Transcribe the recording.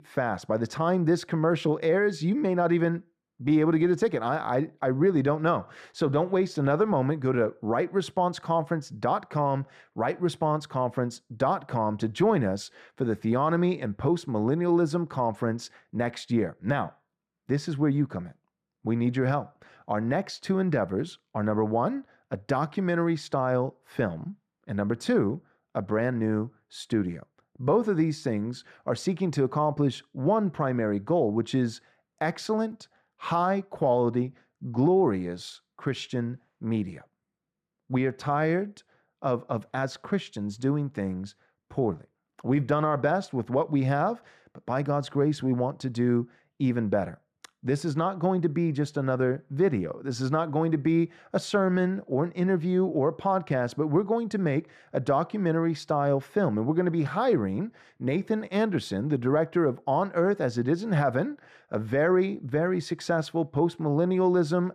fast. By the time this commercial airs, you may not even be able to get a ticket? I, I I really don't know. So don't waste another moment. Go to rightresponseconference.com, rightresponseconference.com to join us for the Theonomy and Post Millennialism Conference next year. Now, this is where you come in. We need your help. Our next two endeavors are number one, a documentary style film, and number two, a brand new studio. Both of these things are seeking to accomplish one primary goal, which is excellent. High quality, glorious Christian media. We are tired of, of, as Christians, doing things poorly. We've done our best with what we have, but by God's grace, we want to do even better. This is not going to be just another video. This is not going to be a sermon or an interview or a podcast, but we're going to make a documentary style film. And we're going to be hiring Nathan Anderson, the director of On Earth as It Is in Heaven, a very very successful post-millennialism